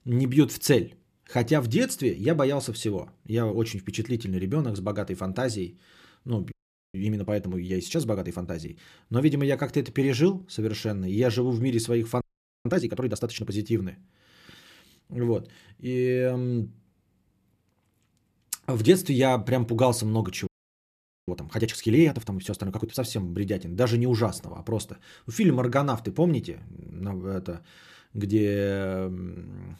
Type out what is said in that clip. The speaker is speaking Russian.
не бьют в цель. Хотя в детстве я боялся всего. Я очень впечатлительный ребенок с богатой фантазией. Ну, именно поэтому я и сейчас с богатой фантазией. Но, видимо, я как-то это пережил совершенно. И я живу в мире своих фантазий, которые достаточно позитивны. Вот. И. В детстве я прям пугался много чего там, ходячих скелетов там и все остальное, какой-то совсем бредятин, даже не ужасного, а просто. Фильм «Аргонавты», помните, Это, где